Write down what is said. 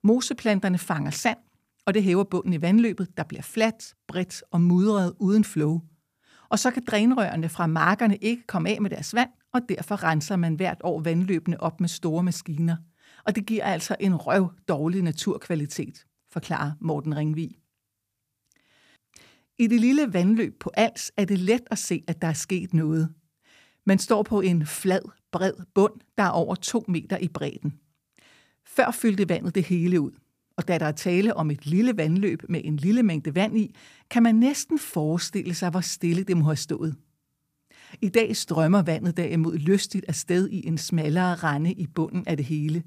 Moseplanterne fanger sand, og det hæver bunden i vandløbet, der bliver fladt, bredt og mudret uden flow. Og så kan drænrørene fra markerne ikke komme af med deres vand, og derfor renser man hvert år vandløbene op med store maskiner. Og det giver altså en røv dårlig naturkvalitet, forklarer Morten Ringvig. I det lille vandløb på Als er det let at se, at der er sket noget. Man står på en flad, bred bund, der er over to meter i bredden. Før fyldte vandet det hele ud, og da der er tale om et lille vandløb med en lille mængde vand i, kan man næsten forestille sig, hvor stille det må have stået. I dag strømmer vandet derimod lystigt sted i en smallere rende i bunden af det hele.